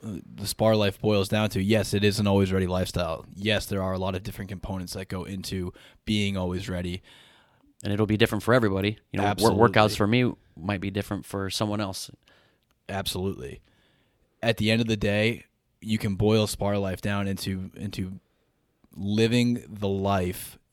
the spar life boils down to yes it is an always ready lifestyle yes there are a lot of different components that go into being always ready and it'll be different for everybody you know absolutely. Work, workouts for me might be different for someone else absolutely at the end of the day you can boil spar life down into, into living the life